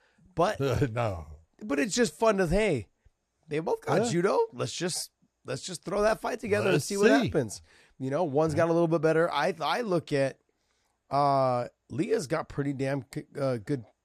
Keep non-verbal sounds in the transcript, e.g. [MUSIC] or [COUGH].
But [LAUGHS] no. But it's just fun to hey, They both got yeah. judo. Let's just let's just throw that fight together let's and see, see what happens. You know, one's got a little bit better. I I look at uh, Leah's got pretty damn uh, good